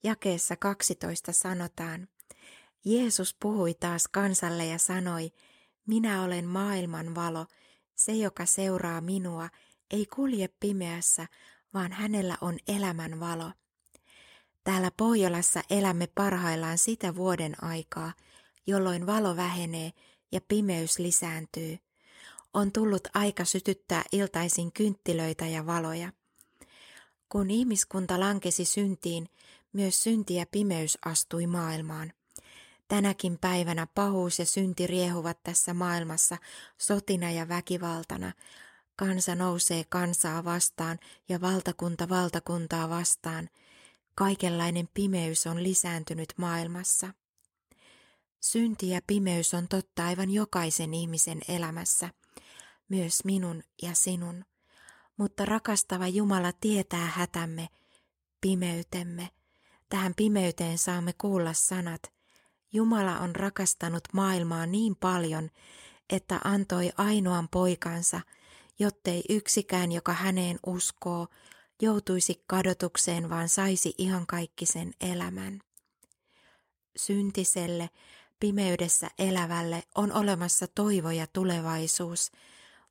jakeessa 12 sanotaan. Jeesus puhui taas kansalle ja sanoi, minä olen maailman valo, se joka seuraa minua ei kulje pimeässä, vaan hänellä on elämän valo. Täällä Pohjolassa elämme parhaillaan sitä vuoden aikaa, jolloin valo vähenee ja pimeys lisääntyy. On tullut aika sytyttää iltaisin kynttilöitä ja valoja. Kun ihmiskunta lankesi syntiin, myös synti ja pimeys astui maailmaan. Tänäkin päivänä pahuus ja synti riehuvat tässä maailmassa sotina ja väkivaltana. Kansa nousee kansaa vastaan ja valtakunta valtakuntaa vastaan. Kaikenlainen pimeys on lisääntynyt maailmassa. Synti ja pimeys on totta aivan jokaisen ihmisen elämässä, myös minun ja sinun. Mutta rakastava Jumala tietää hätämme, pimeytemme. Tähän pimeyteen saamme kuulla sanat: Jumala on rakastanut maailmaa niin paljon, että antoi ainoan poikansa, jottei yksikään, joka häneen uskoo, joutuisi kadotukseen, vaan saisi ihan kaikkisen elämän. Syntiselle pimeydessä elävälle on olemassa toivo ja tulevaisuus,